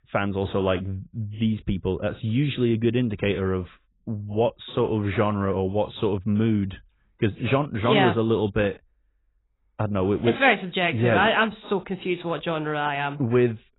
fans also like these people that's usually a good indicator of what sort of genre or what sort of mood because genre is yeah. a little bit I don't know, we, we, it's very subjective. Yeah. I, I'm so confused what genre I am. with